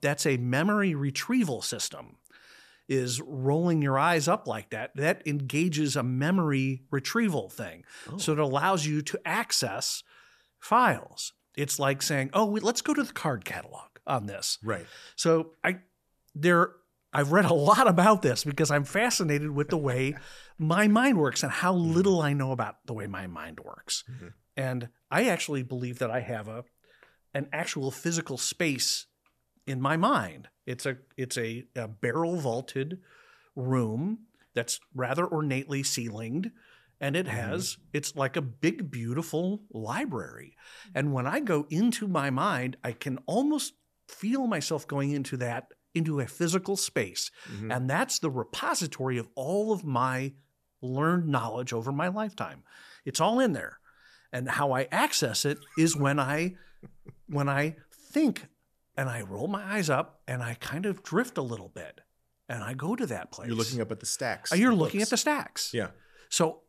that's a memory retrieval system is rolling your eyes up like that that engages a memory retrieval thing oh. so it allows you to access files it's like saying oh wait, let's go to the card catalog on this right so i there i've read a lot about this because i'm fascinated with the way my mind works and how little i know about the way my mind works mm-hmm. and i actually believe that i have a an actual physical space in my mind it's a it's a, a barrel vaulted room that's rather ornately ceilinged and it has it's like a big beautiful library and when i go into my mind i can almost feel myself going into that into a physical space mm-hmm. and that's the repository of all of my learned knowledge over my lifetime it's all in there and how i access it is when i when I think and I roll my eyes up and I kind of drift a little bit and I go to that place, you're looking up at the stacks. Oh, you're looking looks. at the stacks. yeah. so